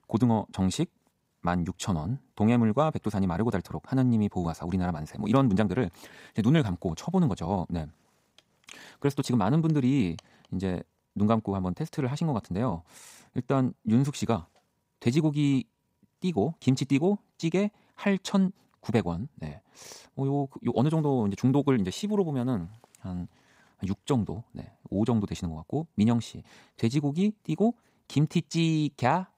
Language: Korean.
고등어 정식 16,000원. 동해물과 백두산이 마르고 닳도록, 하나님이 보호하사, 우리나라 만세. 뭐, 이런 문장들을 이제 눈을 감고 쳐보는 거죠. 네. 그래서 또 지금 많은 분들이 이제 눈 감고 한번 테스트를 하신 것 같은데요. 일단, 윤숙 씨가 돼지고기 띠고, 김치 띠고, 찌개 8,900원. 네. 요요 어, 요 어느 정도 이제 중독을 이제 10으로 보면은 한한6 정도. 네. 5 정도 되시는 거 같고 민영 씨. 돼지 고기